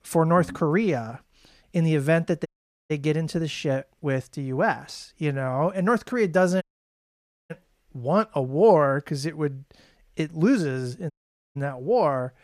for North Korea in the event that they get into the shit with the US, you know. And North Korea doesn't want a war cuz it would it loses in that war,